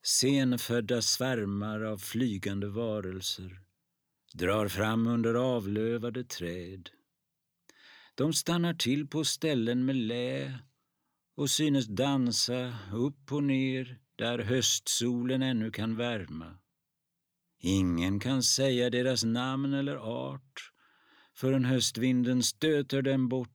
Senfödda svärmar av flygande varelser drar fram under avlövade träd. De stannar till på ställen med lä och synes dansa upp och ner där höstsolen ännu kan värma. Ingen kan säga deras namn eller art för en höstvinden stöter den